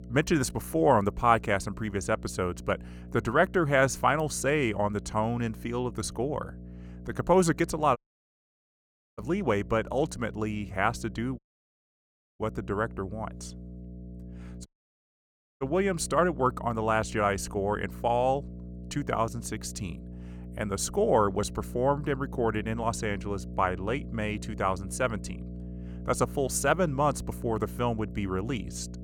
Mentioned this before on the podcast in previous episodes, but the director has final say on the tone and feel of the score. The composer gets a lot of leeway, but ultimately has to do what the director wants. So Williams started work on the Last Jedi score in fall 2016, and the score was performed and recorded in Los Angeles by late May 2017. That's a full seven months before the film would be released,